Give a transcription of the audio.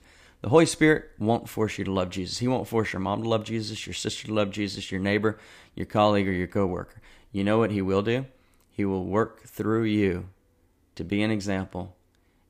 The Holy Spirit won't force you to love Jesus. He won't force your mom to love Jesus, your sister to love Jesus, your neighbor, your colleague, or your coworker. You know what he will do? He will work through you to be an example